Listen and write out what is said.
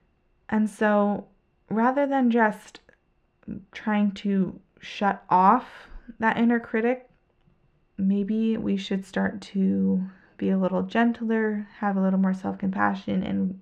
and so rather than just trying to shut off that inner critic maybe we should start to be a little gentler have a little more self-compassion and